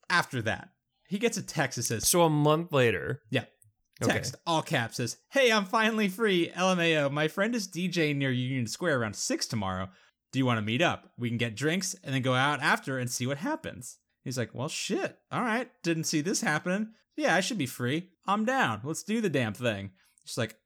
after that he gets a text that says so a month later Yeah. Text, okay. All caps says, "Hey, I'm finally free. LMAO. My friend is DJ near Union Square around 6 tomorrow. Do you want to meet up? We can get drinks and then go out after and see what happens." He's like, "Well, shit. All right. Didn't see this happening. Yeah, I should be free. I'm down. Let's do the damn thing." She's like,